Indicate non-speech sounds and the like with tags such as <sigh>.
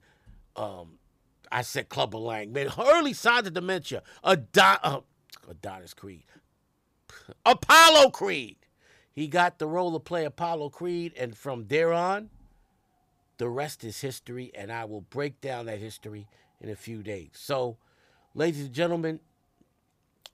um I said Club of Lang made early signs of dementia Adon- uh, Adonis Creed. <laughs> Apollo Creed. he got the role to play Apollo Creed and from there on, the rest is history and I will break down that history in a few days. So ladies and gentlemen,